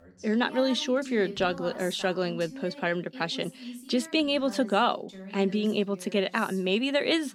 you're not really sure if you're juggling or struggling with postpartum depression, just being able to go and being able to get it out. And maybe there is